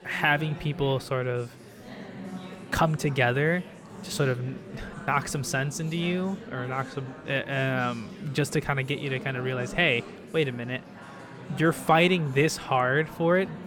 having people sort of come together to sort of knock some sense into you or knock some, um, just to kind of get you to kind of realize, hey, wait a minute, you're fighting this hard for it